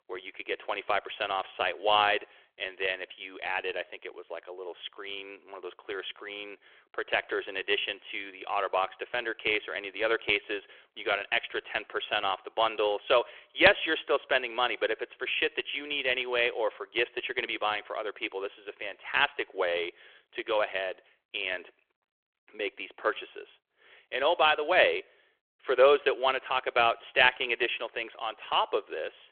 where you could get 25% off site wide. And then, if you added, I think it was like a little screen, one of those clear screen protectors, in addition to the Otterbox Defender case or any of the other cases, you got an extra 10% off the bundle. So, yes, you're still spending money, but if it's for shit that you need anyway or for gifts that you're going to be buying for other people, this is a fantastic way to go ahead and. Make these purchases. And oh, by the way, for those that want to talk about stacking additional things on top of this,